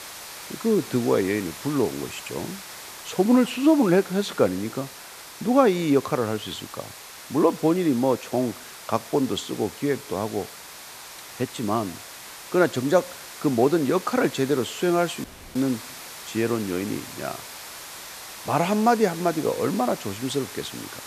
드고의 여인을 불러 온 것이죠. 소문을 수소문을 했을 거 아니니까 누가 이 역할을 할수 있을까? 물론 본인이 뭐총 각본도 쓰고 기획도 하고 했지만. 그러나 정작 그 모든 역할을 제대로 수행할 수 있는 지혜로운 여인이냐. 있말 한마디 한마디가 얼마나 조심스럽겠습니까?